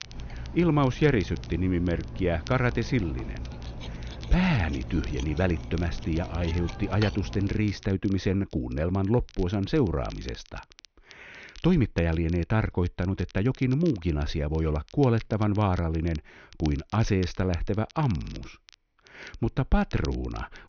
Ilmaus järisytti nimimerkkiä Karate Pääni tyhjeni välittömästi ja aiheutti ajatusten riistäytymisen kuunnelman loppuosan seuraamisesta. Toimittaja lienee tarkoittanut, että jokin muukin asia voi olla kuolettavan vaarallinen kuin aseesta lähtevä ammus. Mutta patruuna